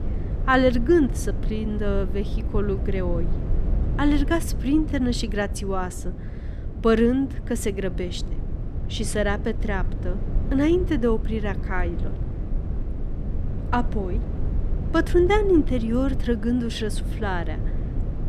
alergând să prindă vehicolul greoi. Alerga sprintenă și grațioasă, părând că se grăbește și sărea pe treaptă înainte de oprirea cailor. Apoi, pătrundea în interior trăgându-și răsuflarea